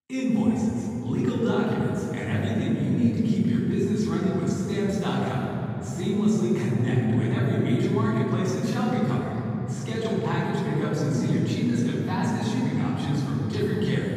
invoices, legal documents, and everything you need to keep your business running with Stamps.com seamlessly connect with every major marketplace and shopping cart. Schedule package pickups and see your cheapest and fastest shipping options from different